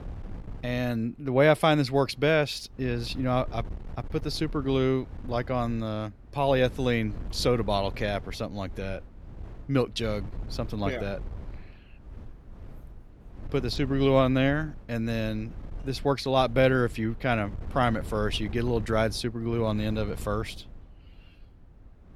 And the way I find this works best is, you know, I, I put the super glue like on the polyethylene soda bottle cap or something like that. Milk jug, something like yeah. that. Put the super glue on there and then this works a lot better if you kind of prime it first. You get a little dried super glue on the end of it first.